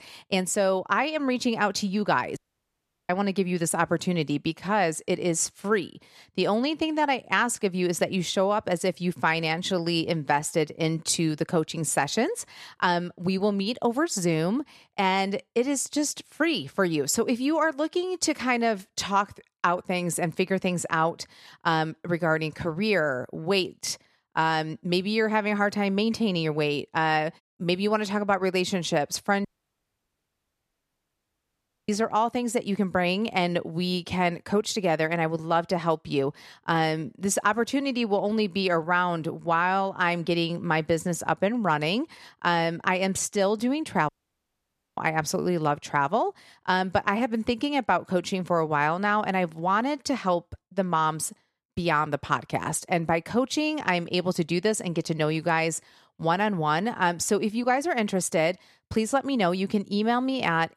And so I am reaching out to you guys I want to give you this opportunity because it is free. The only thing that I ask of you is that you show up as if you financially invested into the coaching sessions. Um, we will meet over Zoom and it is just free for you. So if you are looking to kind of talk, th- out things and figure things out um, regarding career weight. Um, maybe you're having a hard time maintaining your weight. Uh, Maybe you want to talk about relationships, friendships, these are all things that you can bring and we can coach together, and I would love to help you. Um, this opportunity will only be around while I'm getting my business up and running. Um, I am still doing travel I absolutely love travel, um, but I have been thinking about coaching for a while now and I've wanted to help the moms. Beyond the podcast. And by coaching, I'm able to do this and get to know you guys one on one. so if you guys are interested, please let me know. You can email me at